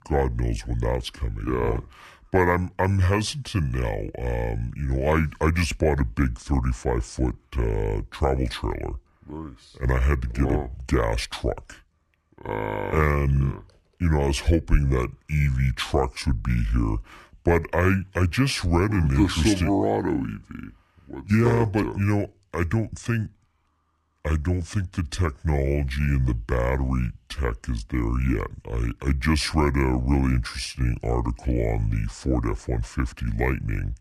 God knows when that's coming out. Yeah. But I'm, I'm hesitant now. Um, you know, I, I just bought a big 35-foot uh, travel trailer, nice. and I had to get oh. a gas truck. Uh, and yeah. you know, I was hoping that E.V. trucks would be here. but I, I just read what an interesting the Silverado EV. What's yeah, that but done? you know I don't, think, I don't think the technology and the battery tech is there yet. I, I just read a really interesting article on the Ford F-150 Lightning,